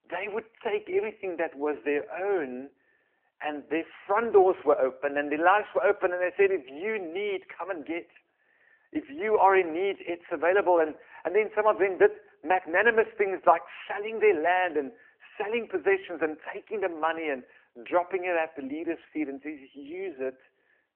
They would take everything that was their own, and their front doors were open, and their lives were open, and they said, "If you need, come and get. If you are in need, it's available." And and then some of them did. Magnanimous things like selling their land and selling possessions and taking the money and dropping it at the leader's feet and says, use it